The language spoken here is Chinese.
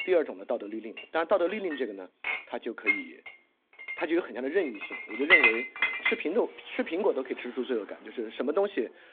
第二种呢，道德律令，当然道德律令这个呢。它就可以，它就有很强的任意性。我就认为吃苹果吃苹果都可以吃出罪恶感，就是什么东西